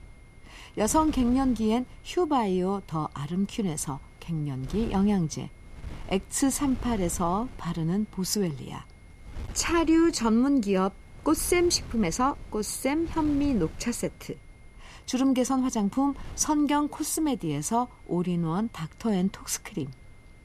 여성 갱년기엔 휴바이오 더 아름큐에서 갱년기 영양제 엑스38에서 바르는 보스웰리아 차류 전문기업 꽃샘식품에서 꽃샘, 꽃샘 현미녹차세트 주름개선 화장품 선경코스메디에서 올인원 닥터앤톡스크림